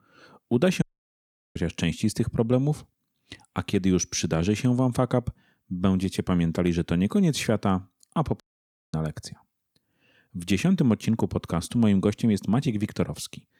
uda się chociaż części z tych problemów, a kiedy już przydarzy się Wam fakap, będziecie pamiętali, że to nie koniec świata, a po prostu kolejna lekcja. W dziesiątym odcinku podcastu moim gościem jest Maciek Wiktorowski,